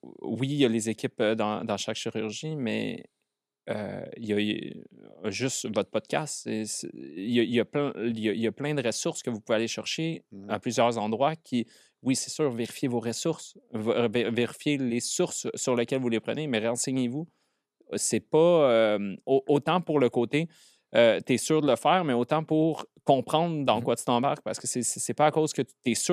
oui, il y a les équipes dans, dans chaque chirurgie, mais il euh, y, y a juste votre podcast. Y a, y a Il y a, y a plein de ressources que vous pouvez aller chercher mm-hmm. à plusieurs endroits qui, oui, c'est sûr, vérifiez vos ressources, v- v- vérifiez les sources sur lesquelles vous les prenez, mm-hmm. mais renseignez-vous. C'est pas euh, au- autant pour le côté, euh, tu es sûr de le faire, mais autant pour comprendre dans mm-hmm. quoi tu t'embarques parce que c'est, c'est, c'est pas à cause que tu es